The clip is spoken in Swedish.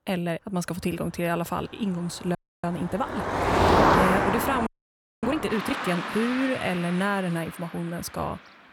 eller att man ska få tillgång till i alla fall ingångslöneintervall. Eh, och det framgår inte uttryckligen hur eller när den här informationen ska